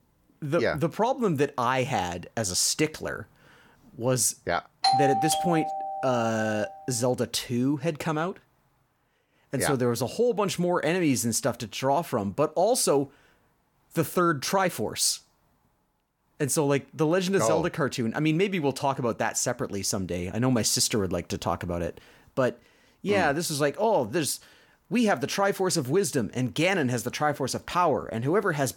yeah. the problem that I had as a stickler was yeah. that at this point, uh, Zelda Two had come out and yeah. so there was a whole bunch more enemies and stuff to draw from but also the third triforce and so like the legend of oh. zelda cartoon i mean maybe we'll talk about that separately someday i know my sister would like to talk about it but yeah mm. this is like oh there's we have the triforce of wisdom and ganon has the triforce of power and whoever has